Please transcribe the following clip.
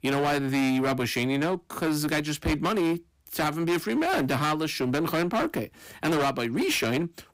You know why the rabbi shani know, because the guy just paid money to have him be a free man. And the rabbi Rishain,